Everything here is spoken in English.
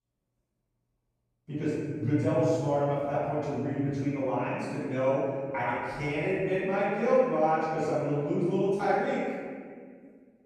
Because Goodell is smart enough at that point to read between the lines, to know I can't admit my guilt, Raj, because I'm going to lose little Tyreek.